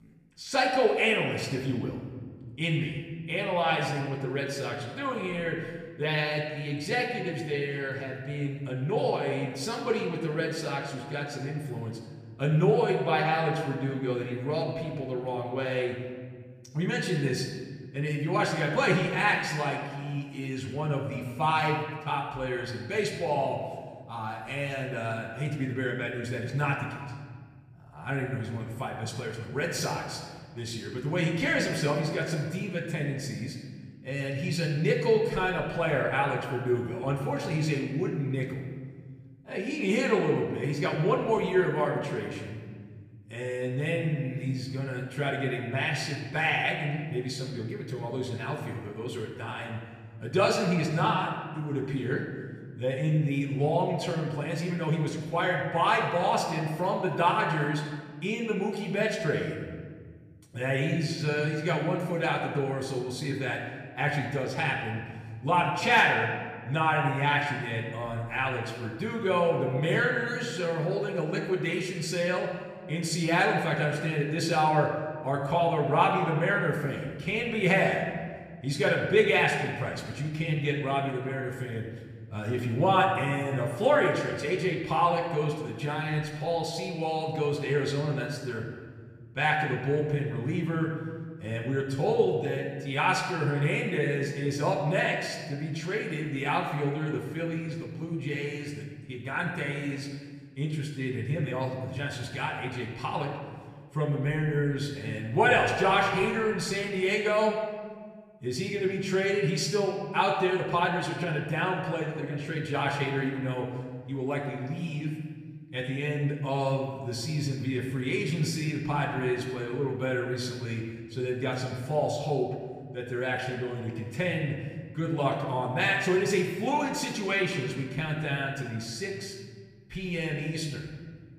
psychoanalyst, if you will, in me analyzing what the Red Sox are doing here. That the executives there have been annoyed. Somebody with the Red Sox who's got some influence annoyed by Alex Verdugo that he rubbed people the wrong way. We mentioned this. And if you watch the guy play, he acts like he is one of the five top players in baseball. Uh, and I uh, hate to be the bearer of bad news. That is not the case. Uh, I don't even know if he's one of the five best players in the Red Sox this year. But the way he carries himself, he's got some diva tendencies. And he's a nickel kind of player, Alex Verdugo. Unfortunately, he's a wooden nickel. Uh, he can hit a little bit, he's got one more year of arbitration and then he's going to try to get a massive bag and maybe somebody'll give it to him although he's an outfielder those are a dime a dozen he is not it would appear that in the long term plans even though he was acquired by Boston from the Dodgers in the Mookie Betts trade that he's uh, he's got one foot out the door so we'll see if that actually does happen a lot of chatter not any action yet on Alex Verdugo the Mariners are holding a liquidation sale in Seattle, in fact, I understand at this hour, our caller, Robbie the Mariner fan, can be had. He's got a big asking price, but you can get Robbie the Mariner fan uh, if you want. And a uh, Floria trades. A.J. Pollock goes to the Giants. Paul Seawald goes to Arizona, and that's their back of the bullpen reliever. And we are told that tioscar Hernandez is up next to be traded. The outfielder, the Phillies, the Blue Jays, the Gigantes. Interested in him? They all the Giants just got AJ Pollock from the Mariners, and what else? Josh Hader in San Diego. Is he going to be traded? He's still out there. The Padres are trying to downplay that they're going to trade Josh Hader, even though he will likely leave at the end of the season via free agency. The Padres played a little better recently, so they've got some false hope that they're actually going to contend. Good luck on that. So it is a fluid situation as we count down to the six. P.M. Eastern